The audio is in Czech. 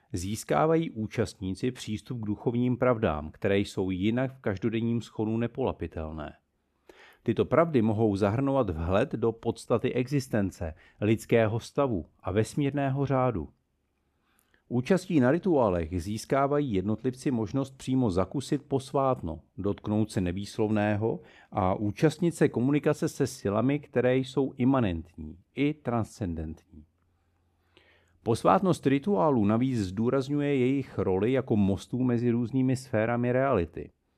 Získávají účastníci přístup k duchovním pravdám, které jsou jinak v každodenním schonu nepolapitelné. Tyto pravdy mohou zahrnovat vhled do podstaty existence, lidského stavu a vesmírného řádu. Účastí na rituálech získávají jednotlivci možnost přímo zakusit posvátno, dotknout se nevýslovného a účastnit se komunikace se silami, které jsou imanentní i transcendentní. Posvátnost rituálů navíc zdůrazňuje jejich roli jako mostů mezi různými sférami reality.